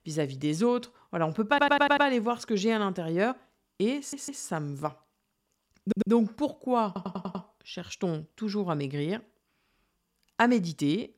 vis-à-vis des autres voilà on peut pas aller voir ce que j'ai à l'intérieur et ça me va donc pourquoi cherche-t-on toujours à maigrir à méditer